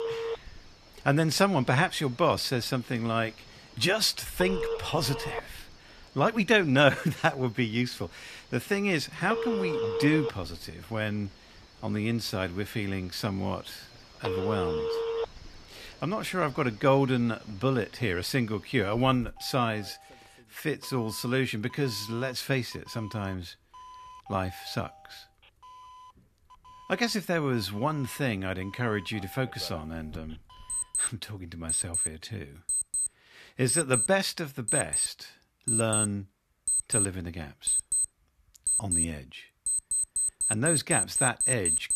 And then someone, perhaps your boss, says something like, just think positive. Like, we don't know that would be useful. The thing is, how can we do positive when on the inside we're feeling somewhat overwhelmed? I'm not sure I've got a golden bullet here, a single cure, a one size fits all solution, because let's face it, sometimes life sucks. I guess if there was one thing I'd encourage you to focus on and, um, I'm talking to myself here too. Is that the best of the best learn to live in the gaps, on the edge? And those gaps, that edge,